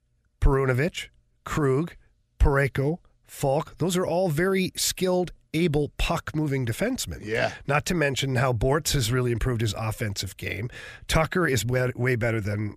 Perunovic, Krug. Pareko, Falk. Those are all very skilled, able puck-moving defensemen. Yeah. Not to mention how Bortz has really improved his offensive game. Tucker is way, way better than